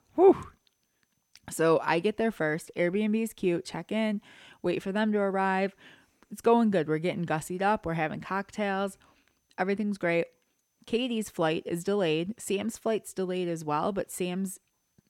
Whew. So I get there first. Airbnb is cute. Check in, wait for them to arrive. It's going good. We're getting gussied up. We're having cocktails. Everything's great. Katie's flight is delayed. Sam's flight's delayed as well, but Sam's.